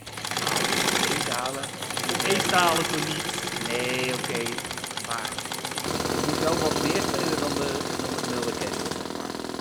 Nou ja, om Ace te halen. Om um, eerst te halen toch niet? Nee, oké. Okay, maar je moet wel wat meer spelen dan de, dan de gemiddelde casual, zeg maar.